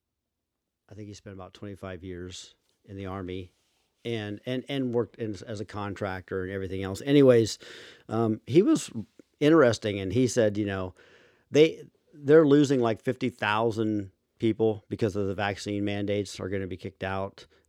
I think he spent about 25 years in the Army and, and, and worked in, as a contractor and everything else. Anyways, um, he was interesting and he said, you know, they they're losing like 50,000 people because of the vaccine mandates are going to be kicked out.